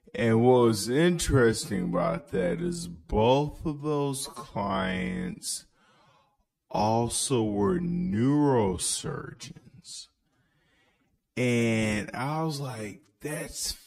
And what was interesting about that is both of those clients also were neurosurgeons. And I was like that's